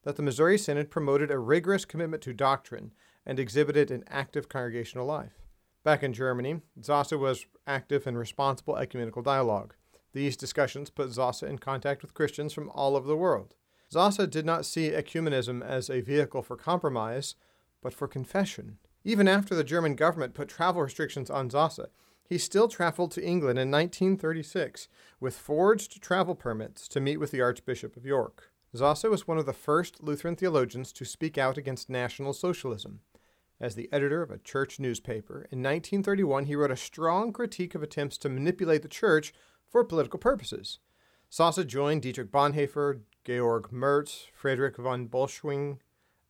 that the Missouri Synod promoted a rigorous commitment to doctrine and exhibited an active congregational life. Back in Germany, Zassa was active in responsible ecumenical dialogue. These discussions put Zasa in contact with Christians from all over the world. Zassa did not see ecumenism as a vehicle for compromise, but for confession. Even after the German government put travel restrictions on Zasa, he still traveled to England in 1936 with forged travel permits to meet with the Archbishop of York. Zasse was one of the first Lutheran theologians to speak out against national socialism as the editor of a church newspaper in 1931 he wrote a strong critique of attempts to manipulate the church for political purposes. Sasse joined dietrich bonhoeffer georg mertz friedrich von bolschwing